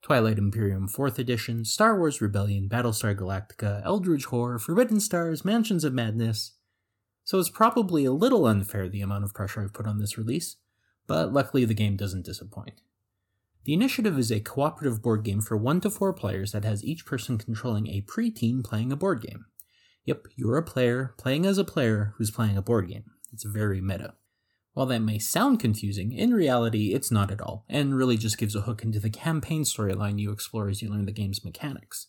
twilight imperium 4th edition star wars rebellion battlestar galactica eldritch horror forbidden stars mansions of madness so it's probably a little unfair the amount of pressure I've put on this release, but luckily the game doesn't disappoint. The initiative is a cooperative board game for 1 to 4 players that has each person controlling a pre-teen playing a board game. Yep, you're a player playing as a player who's playing a board game. It's very meta. While that may sound confusing, in reality it's not at all and really just gives a hook into the campaign storyline you explore as you learn the game's mechanics.